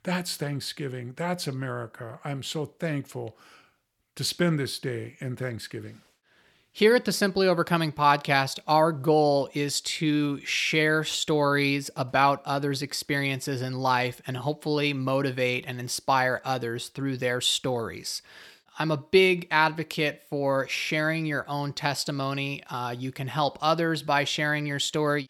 That's Thanksgiving, that's America. I'm so thankful to spend this day in Thanksgiving here at the simply overcoming podcast our goal is to share stories about others' experiences in life and hopefully motivate and inspire others through their stories i'm a big advocate for sharing your own testimony uh, you can help others by sharing your story